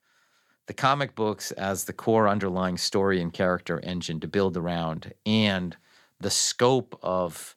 the comic books as the core underlying story and character engine to build around and the scope of